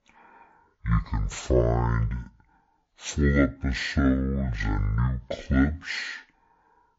You can find full episodes and new clips